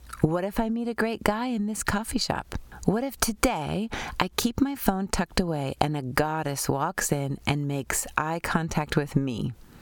What if I meet a great guy in this coffee shop? What if today I keep my phone tucked away and a goddess walks in and makes eye contact with me?